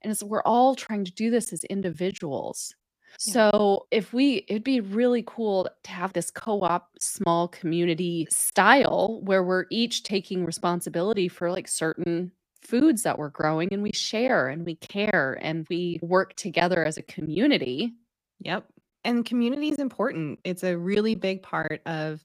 And so we're all trying to do this as individuals. Yeah. So if we it'd be really cool to have this co-op small community style where we're each taking responsibility for like certain foods that we're growing and we share and we care and we work together as a community yep and community is important it's a really big part of